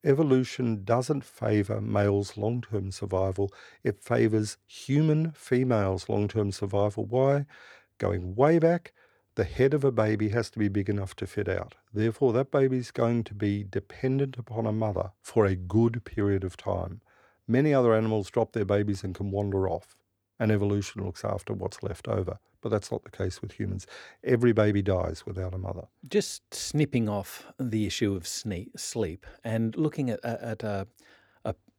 evolution doesn't favor males long term survival it favors human females long term survival why going way back the head of a baby has to be big enough to fit out. Therefore, that baby's going to be dependent upon a mother for a good period of time. Many other animals drop their babies and can wander off, and evolution looks after what's left over. But that's not the case with humans. Every baby dies without a mother. Just snipping off the issue of sleep and looking at, at a, a,